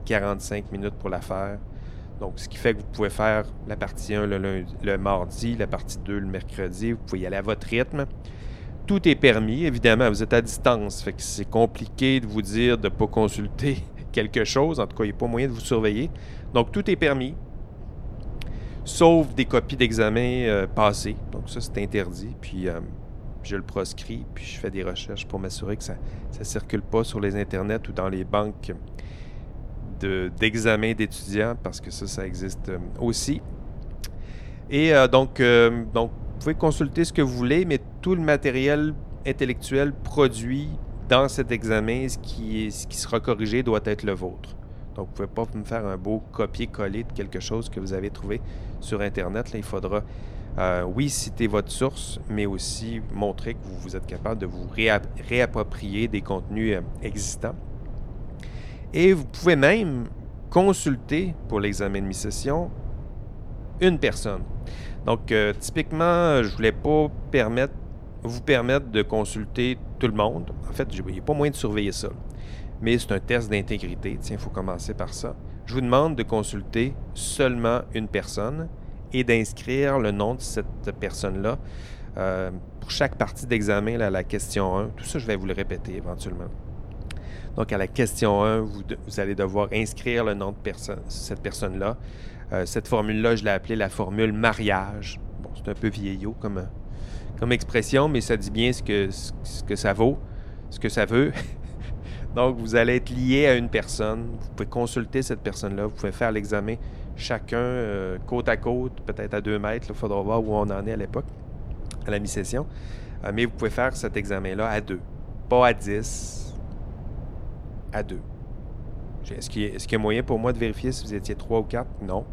45 minutes pour la faire. Donc, ce qui fait que vous pouvez faire la partie 1 le, le, le mardi, la partie 2 le mercredi. Vous pouvez y aller à votre rythme. Tout est permis. Évidemment, vous êtes à distance, fait que c'est compliqué de vous dire de ne pas consulter quelque chose. En tout cas, il n'y a pas moyen de vous surveiller. Donc, tout est permis, sauf des copies d'examen euh, passés. Donc, ça, c'est interdit. Puis, euh, je le proscris, puis je fais des recherches pour m'assurer que ça ne circule pas sur les Internet ou dans les banques de, d'examen d'étudiants, parce que ça, ça existe aussi. Et euh, donc, euh, donc vous pouvez consulter ce que vous voulez, mais tout le matériel intellectuel produit dans cet examen, ce qui, est, ce qui sera corrigé, doit être le vôtre. Donc, vous ne pouvez pas me faire un beau copier-coller de quelque chose que vous avez trouvé sur Internet. Là, il faudra, euh, oui, citer votre source, mais aussi montrer que vous, vous êtes capable de vous réap- réapproprier des contenus euh, existants. Et vous pouvez même consulter pour l'examen de mi-session. Une personne. Donc, euh, typiquement, je ne voulais pas permettre, vous permettre de consulter tout le monde. En fait, il n'y a pas moins de surveiller ça. Mais c'est un test d'intégrité. Tiens, il faut commencer par ça. Je vous demande de consulter seulement une personne et d'inscrire le nom de cette personne-là euh, pour chaque partie d'examen à la question 1. Tout ça, je vais vous le répéter éventuellement. Donc, à la question 1, vous, de, vous allez devoir inscrire le nom de perso- cette personne-là. Euh, cette formule-là, je l'ai appelée la formule mariage. Bon, c'est un peu vieillot comme, comme expression, mais ça dit bien ce que, ce, ce que ça vaut, ce que ça veut. Donc, vous allez être lié à une personne. Vous pouvez consulter cette personne-là. Vous pouvez faire l'examen chacun, euh, côte à côte, peut-être à deux mètres. Il faudra voir où on en est à l'époque, à la mi-session. Euh, mais vous pouvez faire cet examen-là à deux. Pas à dix. À deux. Est-ce qu'il y a, est-ce qu'il y a moyen pour moi de vérifier si vous étiez trois ou quatre? Non.